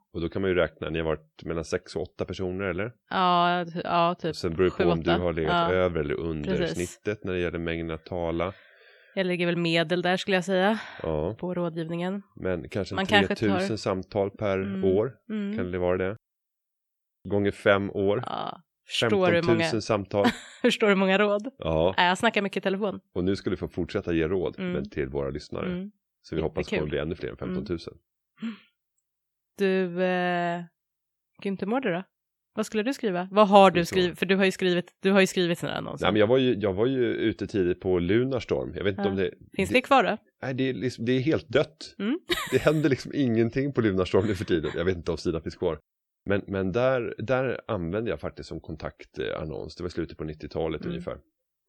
Och då kan man ju räkna, ni har varit mellan 6 och 8 personer eller? Ja, ty- ja typ och Sen beror det på 7-8. om du har legat ja. över eller under Precis. snittet när det gäller mängden att tala. Eller lägger väl medel där skulle jag säga, ja. på rådgivningen. Men kanske man 3 000 tar... samtal per mm. år, mm. kan det vara det? Gånger 5 år. Ja. Förstår, 15 000 du många... Förstår du hur många råd? Ja. Nej, jag snackar mycket i telefon. Mm. Och nu skulle du få fortsätta ge råd men, till våra lyssnare. Mm. Så vi Hittekul. hoppas på att det blir ännu fler än 15 000. Mm. Du, eh... Günther Mårder då? Vad skulle du skriva? Vad har du skrivit? Ska... För du har ju skrivit sådana men Jag var ju, jag var ju ute tidigt på Lunarstorm. Jag vet inte ja. om det, Finns det, det kvar då? Nej, det är, liksom, det är helt dött. Mm. det händer liksom ingenting på Lunarstorm Storm nu för tiden. Jag vet inte om Stina finns kvar. Men, men där, där använde jag faktiskt som kontaktannons, det var slutet på 90-talet mm. ungefär.